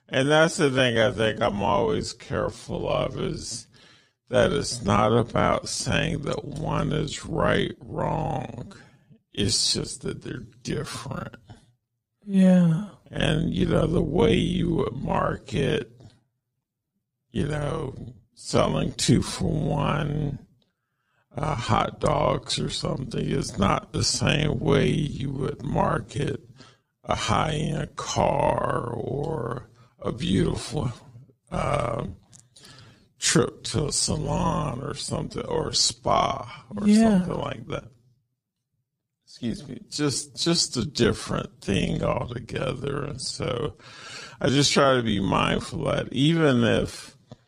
And that's the thing I think I'm always careful of is that it's not about saying that one is right, wrong. It's just that they're different. Yeah. And you know the way you would market, you know, selling two for one uh, hot dogs or something is not the same way you would market a high end car or a beautiful uh, trip to a salon or something or a spa or yeah. something like that. Excuse me. Just just a different thing altogether. And so I just try to be mindful of that even if